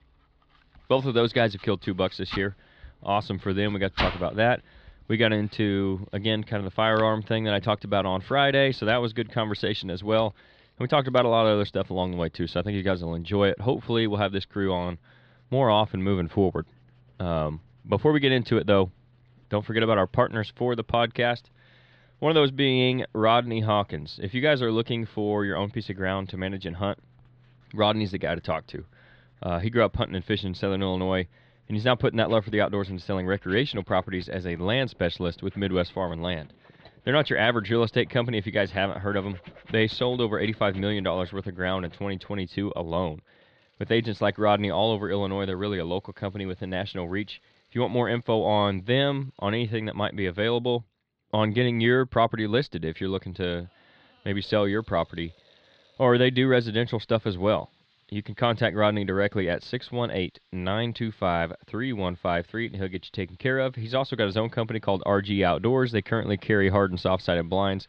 both of those guys have killed two bucks this year. Awesome for them. We got to talk about that. We got into again kind of the firearm thing that I talked about on Friday. So that was good conversation as well. And we talked about a lot of other stuff along the way too. So I think you guys will enjoy it. Hopefully we'll have this crew on. More often moving forward. Um, before we get into it, though, don't forget about our partners for the podcast. One of those being Rodney Hawkins. If you guys are looking for your own piece of ground to manage and hunt, Rodney's the guy to talk to. Uh, he grew up hunting and fishing in Southern Illinois, and he's now putting that love for the outdoors into selling recreational properties as a land specialist with Midwest Farm and Land. They're not your average real estate company if you guys haven't heard of them. They sold over $85 million worth of ground in 2022 alone. With agents like Rodney all over Illinois. They're really a local company with a national reach. If you want more info on them, on anything that might be available, on getting your property listed, if you're looking to maybe sell your property, or they do residential stuff as well, you can contact Rodney directly at 618 925 3153 and he'll get you taken care of. He's also got his own company called RG Outdoors. They currently carry hard and soft sided blinds